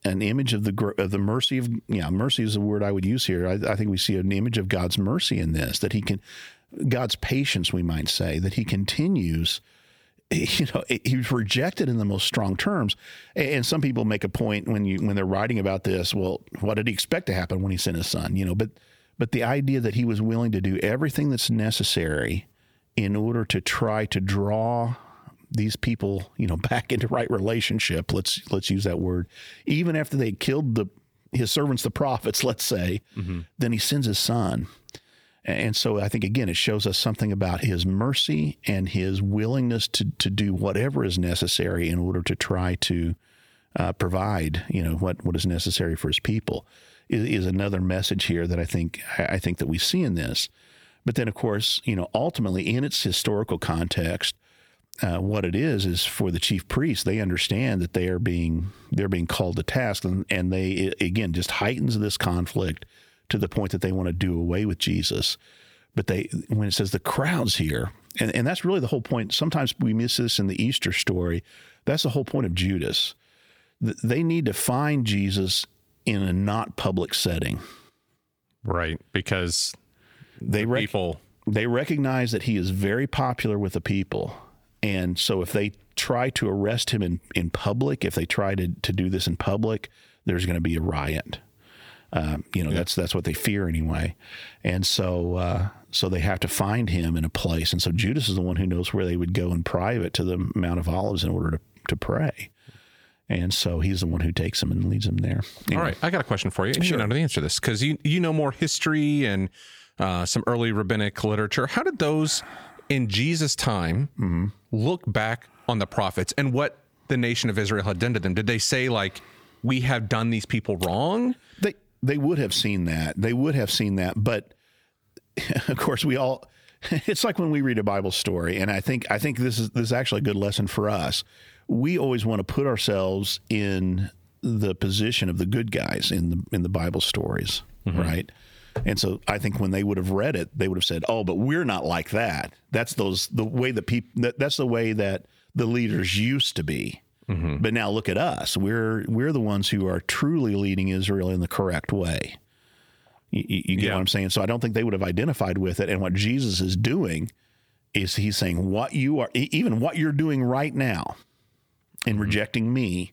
an image of the of the mercy of yeah. Mercy is the word I would use here. I, I think we see an image of God's mercy in this that he can, God's patience. We might say that he continues you know he was rejected in the most strong terms and some people make a point when you, when they're writing about this well what did he expect to happen when he sent his son you know but, but the idea that he was willing to do everything that's necessary in order to try to draw these people you know back into right relationship let's, let's use that word even after they killed the, his servants the prophets let's say mm-hmm. then he sends his son and so I think, again, it shows us something about his mercy and his willingness to, to do whatever is necessary in order to try to uh, provide, you know, what, what is necessary for his people is, is another message here that I think, I think that we see in this. But then, of course, you know, ultimately in its historical context, uh, what it is is for the chief priests, they understand that they are being, they're being called to task and, and they, it, again, just heightens this conflict to the point that they want to do away with Jesus. But they, when it says the crowds here, and, and that's really the whole point. Sometimes we miss this in the Easter story. That's the whole point of Judas. They need to find Jesus in a not public setting. Right, because the they rec- people. They recognize that he is very popular with the people. And so if they try to arrest him in, in public, if they try to, to do this in public, there's going to be a riot. Uh, you know yeah. that's that's what they fear anyway, and so uh, so they have to find him in a place. And so Judas is the one who knows where they would go in private to the Mount of Olives in order to to pray. And so he's the one who takes him and leads him there. Anyway. All right, I got a question for you. Sure. And you know the answer this because you you know more history and uh, some early rabbinic literature. How did those in Jesus' time mm-hmm. look back on the prophets and what the nation of Israel had done to them? Did they say like we have done these people wrong? they would have seen that they would have seen that but of course we all it's like when we read a bible story and i think, I think this, is, this is actually a good lesson for us we always want to put ourselves in the position of the good guys in the, in the bible stories mm-hmm. right and so i think when they would have read it they would have said oh but we're not like that that's those, the way the peop- that people that's the way that the leaders used to be but now look at us. we're we're the ones who are truly leading Israel in the correct way. You, you get yeah. what I'm saying so I don't think they would have identified with it and what Jesus is doing is he's saying what you are even what you're doing right now in mm-hmm. rejecting me